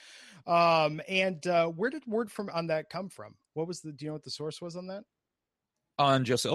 Um, and uh, where did word from on that come from? What was the? Do you know what the source was on that? On Joe